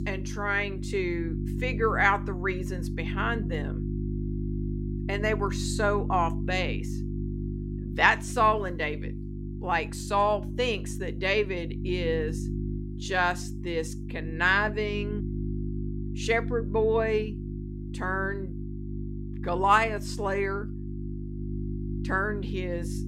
and trying to figure out the reasons behind them. And they were so off base. That's Saul and David. Like, Saul thinks that David is just this conniving shepherd boy turned Goliath slayer turned his